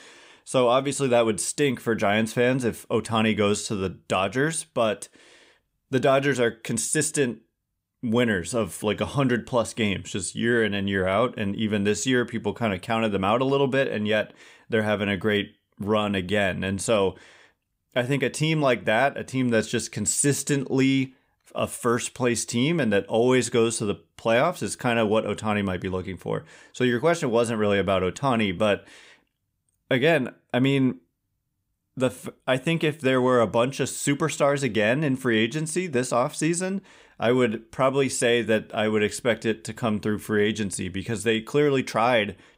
so obviously that would stink for Giants fans if Otani goes to the Dodgers but the Dodgers are consistent Winners of like a hundred plus games just year in and year out. And even this year, people kind of counted them out a little bit and yet they're having a great run again. And so I think a team like that, a team that's just consistently a first place team and that always goes to the playoffs is kind of what Otani might be looking for. So your question wasn't really about Otani, but again, I mean, the f- I think if there were a bunch of superstars again in free agency this offseason, I would probably say that I would expect it to come through free agency because they clearly tried